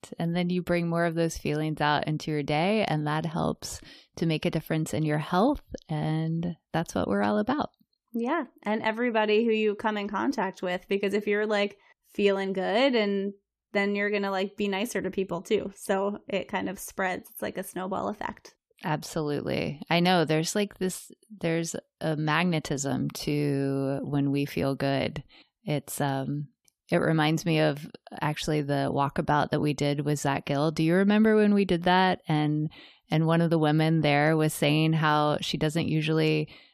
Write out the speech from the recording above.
And then you bring more of those feelings out into your day, and that helps to make a difference in your health. And that's what we're all about. Yeah. And everybody who you come in contact with, because if you're like feeling good, and then you're going to like be nicer to people too. So it kind of spreads. It's like a snowball effect absolutely i know there's like this there's a magnetism to when we feel good it's um it reminds me of actually the walkabout that we did with zach gill do you remember when we did that and and one of the women there was saying how she doesn't usually